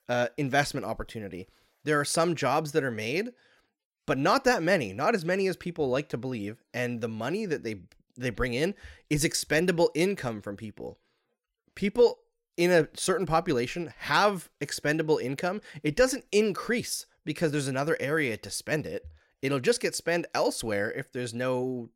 uh, investment opportunity. There are some jobs that are made, but not that many, not as many as people like to believe. And the money that they they bring in is expendable income from people. People in a certain population have expendable income. It doesn't increase because there's another area to spend it. It'll just get spent elsewhere if there's no